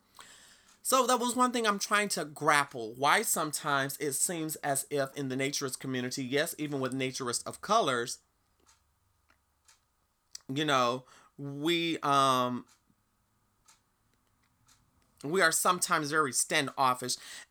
so that was one thing I'm trying to grapple. Why sometimes it seems as if in the naturist community, yes, even with naturists of colors, you know, we um we are sometimes very standoffish.